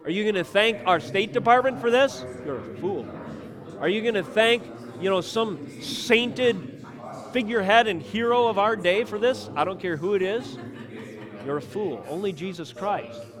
Are you going to thank our State Department for this? You're a fool. Are you going to thank you know, some sainted figurehead and hero of our day for this? I don't care who it is. You're a fool. Only Jesus Christ